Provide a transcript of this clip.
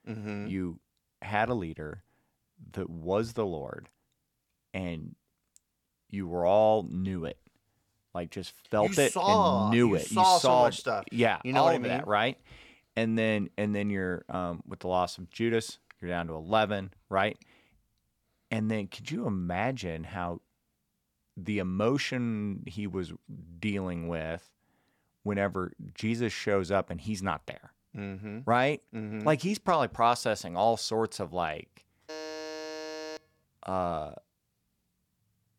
you had a leader that was the Lord, and you were all knew it. Like, just felt you it saw, and knew you it. Saw you saw so ed, much stuff. Yeah. You know all what of I mean? that, right? And then, and then you're um, with the loss of Judas, you're down to 11, right? And then, could you imagine how the emotion he was dealing with whenever Jesus shows up and he's not there, mm-hmm. right? Mm-hmm. Like, he's probably processing all sorts of like